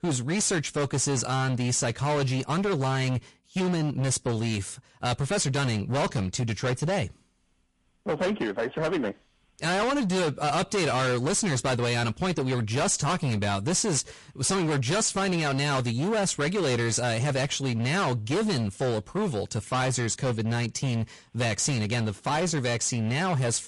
whose research focuses on the psychology underlying. Human misbelief. Uh, Professor Dunning, welcome to Detroit Today. Well, thank you. Thanks for having me. And I wanted to update our listeners, by the way, on a point that we were just talking about. This is something we we're just finding out now. The U.S. regulators uh, have actually now given full approval to Pfizer's COVID nineteen vaccine. Again, the Pfizer vaccine now has